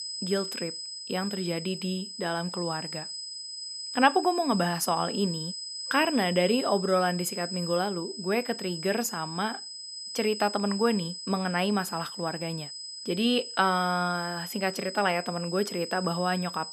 guilt trip yang terjadi di dalam keluarga. Kenapa gue mau ngebahas soal ini? Karena dari obrolan di sikat minggu lalu, gue ke trigger sama cerita temen gue nih mengenai masalah keluarganya. Jadi, uh, singkat cerita lah ya temen gue, cerita bahwa